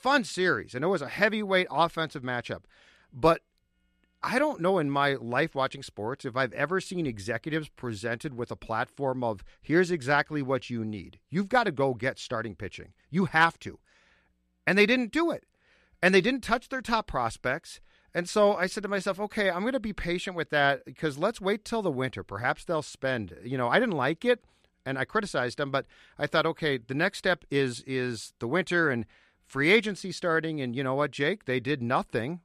fun series and it was a heavyweight offensive matchup. But I don't know in my life watching sports if I've ever seen executives presented with a platform of here's exactly what you need. You've got to go get starting pitching. You have to. And they didn't do it. And they didn't touch their top prospects. And so I said to myself, okay, I'm going to be patient with that because let's wait till the winter. Perhaps they'll spend. You know, I didn't like it and I criticized them, but I thought, okay, the next step is is the winter and free agency starting and you know what, Jake? They did nothing.